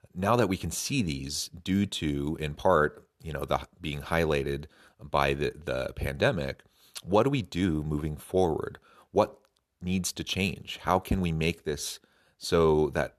now that we can see these due to, in part, you know, the being highlighted by the, the pandemic, what do we do moving forward? What needs to change? How can we make this so that